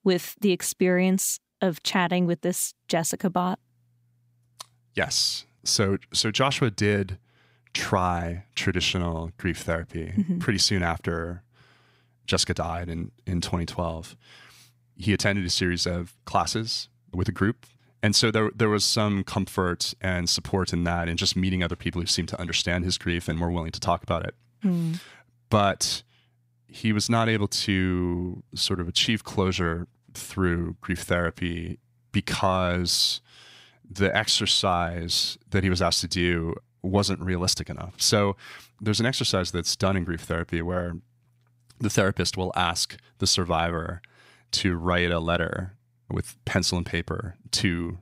with the experience of chatting with this Jessica bot? Yes. So so Joshua did try traditional grief therapy mm-hmm. pretty soon after Jessica died in in 2012. He attended a series of classes with a group. And so there there was some comfort and support in that and just meeting other people who seemed to understand his grief and were willing to talk about it. Mm. But he was not able to sort of achieve closure through grief therapy because the exercise that he was asked to do wasn't realistic enough. So there's an exercise that's done in grief therapy where the therapist will ask the survivor to write a letter with pencil and paper to